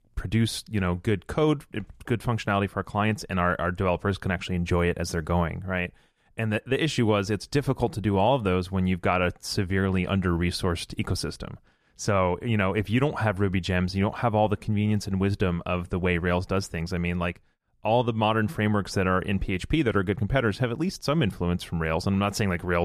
produce you know good code good functionality for our clients and our, our developers can actually enjoy it as they're going right and the the issue was it's difficult to do all of those when you've got a severely under-resourced ecosystem so you know if you don't have ruby gems you don't have all the convenience and wisdom of the way rails does things i mean like all the modern frameworks that are in PHP that are good competitors have at least some influence from Rails. And I'm not saying like